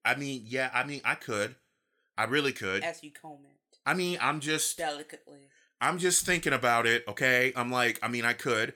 I mean yeah I mean I could, I really could. As you comb I mean I'm just delicately. I'm just thinking about it. Okay. I'm like I mean I could.